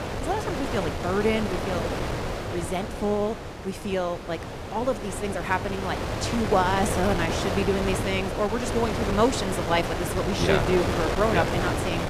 right. a lot of times we feel like burdened we feel resentful we feel like all of these things are happening like to us and i should be doing these things or we're just going through the motions of life like this is what we should yeah. do because we're a grown yeah. up and not seeing